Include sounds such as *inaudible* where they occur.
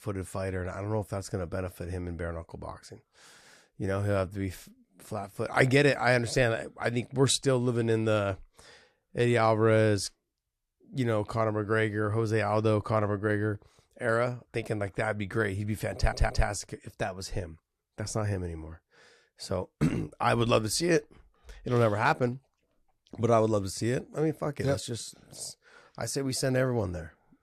footed fighter. And I don't know if that's going to benefit him in bare knuckle boxing. You know, he'll have to be f- flat footed. I get it. I understand. I think we're still living in the Eddie Alvarez, you know, Conor McGregor, Jose Aldo, Conor McGregor era, thinking like that'd be great. He'd be fantastic if that was him. That's not him anymore. So *clears throat* I would love to see it. It'll never happen, but I would love to see it. I mean, fuck it. Yeah. That's just, I say we send everyone there.